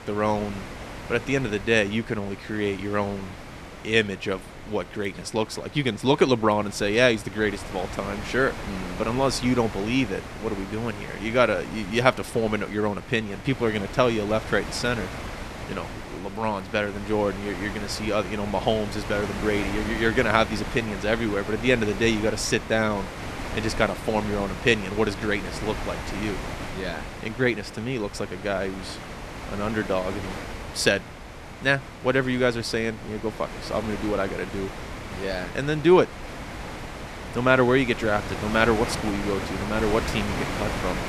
their own. But at the end of the day, you can only create your own. Image of what greatness looks like. You can look at LeBron and say, "Yeah, he's the greatest of all time." Sure, mm. but unless you don't believe it, what are we doing here? You gotta, you, you have to form your own opinion. People are gonna tell you left, right, and center. You know, LeBron's better than Jordan. You're, you're gonna see other. You know, Mahomes is better than Brady. You're, you're gonna have these opinions everywhere. But at the end of the day, you gotta sit down and just kind of form your own opinion. What does greatness look like to you? Yeah, and greatness to me looks like a guy who's an underdog and said. Nah, whatever you guys are saying, yeah, go fuck yourself. I'm going to do what I got to do. Yeah. And then do it. No matter where you get drafted, no matter what school you go to, no matter what team you get cut from.